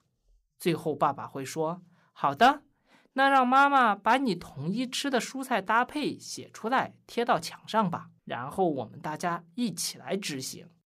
。最后爸爸会说：“好的，那让妈妈把你同意吃的蔬菜搭配写出来，贴到墙上吧，然后我们大家一起来执行。